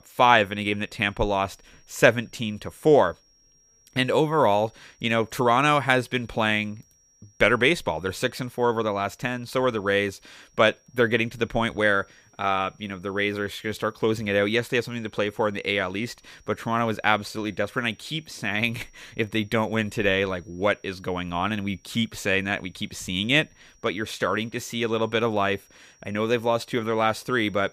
five in a game that Tampa lost 17 to four. And overall, you know, Toronto has been playing better baseball. They're six and four over the last ten. So are the Rays. But they're getting to the point where, uh, you know, the Rays are gonna start closing it out. Yes, they have something to play for in the AL East, but Toronto is absolutely desperate. And I keep saying, if they don't win today, like what is going on? And we keep saying that. We keep seeing it. But you're starting to see a little bit of life. I know they've lost two of their last three, but